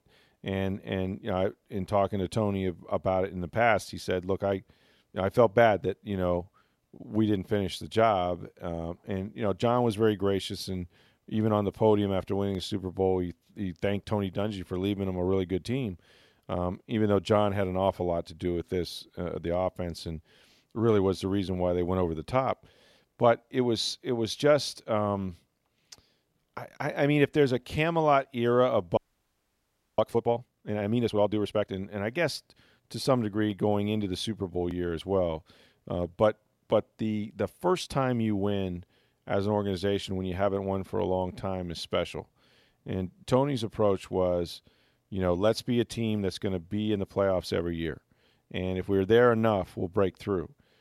and and you know, in talking to Tony about it in the past, he said, "Look, I, I felt bad that you know we didn't finish the job." Uh, And you know, John was very gracious, and even on the podium after winning the Super Bowl, he he thanked Tony Dungy for leaving him a really good team, Um, even though John had an awful lot to do with this, uh, the offense, and really was the reason why they went over the top. But it was it was just. I, I mean, if there's a Camelot era of Buck football, and I mean this with all due respect, and, and I guess to some degree going into the Super Bowl year as well, uh, but but the the first time you win as an organization when you haven't won for a long time is special. And Tony's approach was, you know, let's be a team that's going to be in the playoffs every year, and if we're there enough, we'll break through.